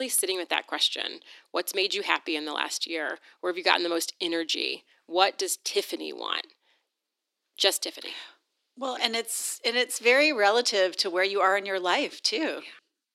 sitting with that question what's made you happy in the last year? Where have you gotten the most energy? What does Tiffany want? Just Tiffany well and it's and it's very relative to where you are in your life too yeah.